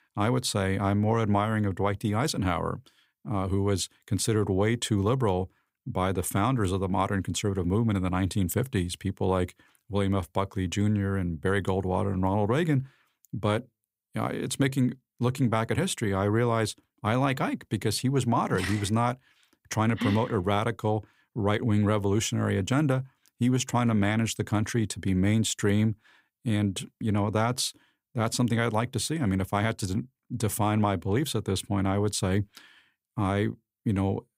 I would say I'm more admiring of Dwight D. Eisenhower, uh, who was considered way too liberal by the founders of the modern conservative movement in the 1950s. People like. William F. Buckley Jr. and Barry Goldwater and Ronald Reagan. But it's making looking back at history, I realize I like Ike because he was moderate. He was not trying to promote a radical right-wing revolutionary agenda. He was trying to manage the country to be mainstream. And, you know, that's that's something I'd like to see. I mean, if I had to define my beliefs at this point, I would say I, you know,